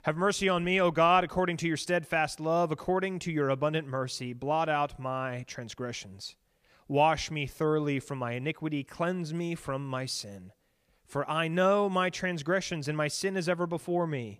Have mercy on me, O God, according to your steadfast love, according to your abundant mercy. Blot out my transgressions. Wash me thoroughly from my iniquity. Cleanse me from my sin. For I know my transgressions, and my sin is ever before me.